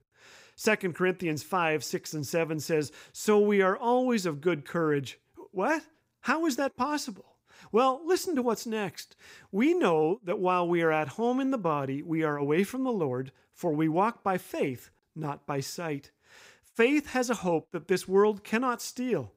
2 Corinthians 5, 6, and 7 says, So we are always of good courage. What? How is that possible? Well, listen to what's next. We know that while we are at home in the body, we are away from the Lord, for we walk by faith, not by sight. Faith has a hope that this world cannot steal,